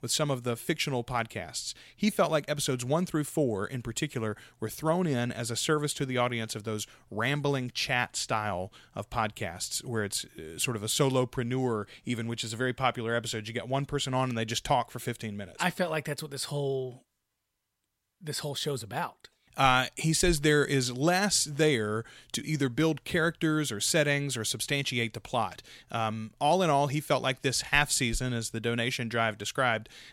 some of the fictional podcasts. He felt like episodes one through four, in particular, were thrown in as a service to the audience of those rambling chat style of podcasts where it's uh, sort of a solopreneur even, which is a very popular episode. You get one person on and they just talk for fifteen minutes. I felt like that's what this whole this whole show's about. Uh, he says there is less there to either build characters or settings or substantiate the plot um, all in all he felt like this half season as the donation drive described